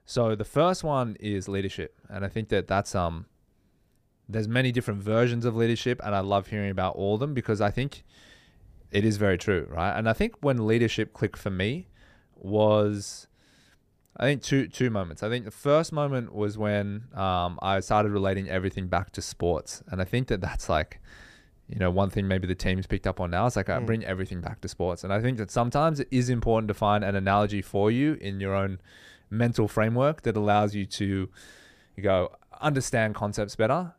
So the first one is leadership, and I think that that's um, there's many different versions of leadership, and I love hearing about all of them because I think it is very true, right? And I think when leadership clicked for me was, I think two, two moments. I think the first moment was when um, I started relating everything back to sports, and I think that that's like you know one thing maybe the team's picked up on now is like mm. i bring everything back to sports and i think that sometimes it is important to find an analogy for you in your own mental framework that allows you to go you know, understand concepts better